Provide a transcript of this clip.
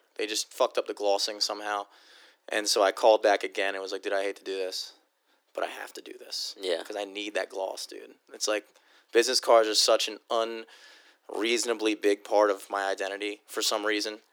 They just fucked up the glossing somehow, and so I called back again and was like, did I hate to do this, but I have to do this." Yeah, because I need that gloss, dude. It's like business cards are such an un reasonably big part of my identity for some reason.